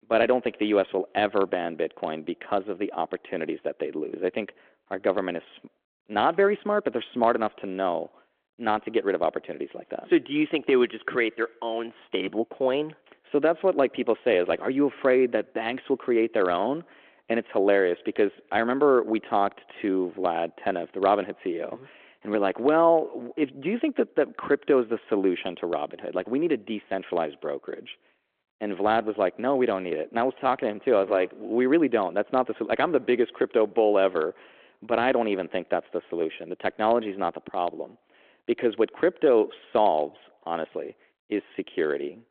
But I don't think the US will ever ban Bitcoin because of the opportunities that they lose. I think our government is sm- not very smart, but they're smart enough to know not to get rid of opportunities like that. So do you think they would just create their own stable coin? So that's what like people say is like, are you afraid that banks will create their own? And it's hilarious because I remember we talked to Vlad Tenev, the Robinhood CEO. Mm-hmm. And we're like, well, if, do you think that, that crypto is the solution to Robinhood? Like we need a decentralized brokerage. And Vlad was like, "No, we don't need it." And I was talking to him too. I was yeah. like, "We really don't. That's not the sol- like. I'm the biggest crypto bull ever, but I don't even think that's the solution. The technology is not the problem, because what crypto solves, honestly, is security